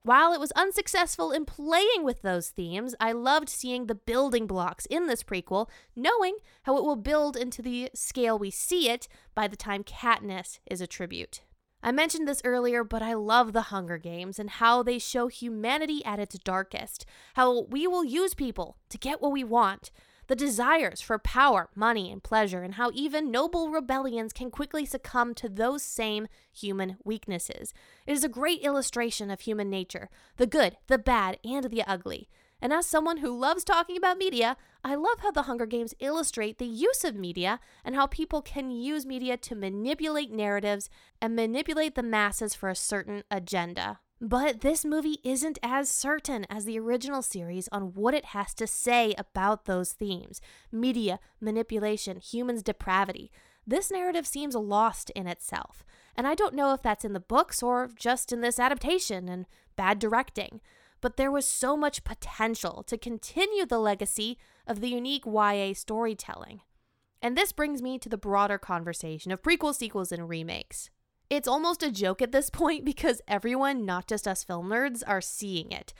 While it was unsuccessful in playing with those themes, I loved seeing the building blocks in this prequel, knowing how it will build into the scale we see it by the time Katniss is a tribute. I mentioned this earlier, but I love the Hunger Games and how they show humanity at its darkest, how we will use people to get what we want, the desires for power, money, and pleasure, and how even noble rebellions can quickly succumb to those same human weaknesses. It is a great illustration of human nature the good, the bad, and the ugly. And as someone who loves talking about media, I love how The Hunger Games illustrate the use of media and how people can use media to manipulate narratives and manipulate the masses for a certain agenda. But this movie isn't as certain as the original series on what it has to say about those themes media, manipulation, humans' depravity. This narrative seems lost in itself. And I don't know if that's in the books or just in this adaptation and bad directing but there was so much potential to continue the legacy of the unique YA storytelling and this brings me to the broader conversation of prequel sequels and remakes it's almost a joke at this point because everyone not just us film nerds are seeing it